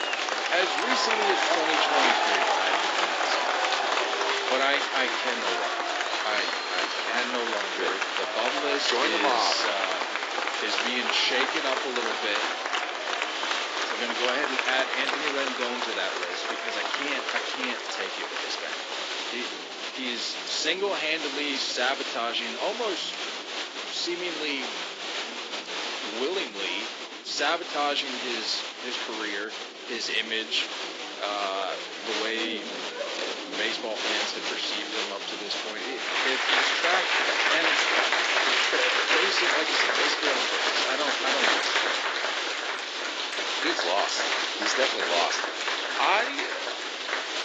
as recently as 2023 i have defended this guy but i i can no longer i i can no longer Good. the bum list join is, the mob. Uh, is being shaken up a little bit we're gonna go ahead and add Anthony Rendon to that list because I can't, I can't take it with this guy anymore. He, he's single-handedly sabotaging, almost seemingly, willingly sabotaging his his career, his image, uh, the way baseball fans have perceived him up to this point. It, it's he's trashing it, and but ba- basically, like I said, basically on purpose. I don't, I don't get it dude's lost he's definitely lost i uh,